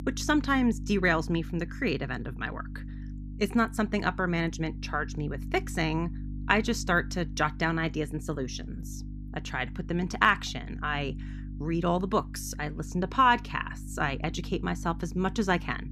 which sometimes derails me from the creative end of my work. It's not something upper management charged me with fixing. I just start to jot down ideas and solutions. I try to put them into action. I read all the books, I listen to podcasts, I educate myself as much as I can.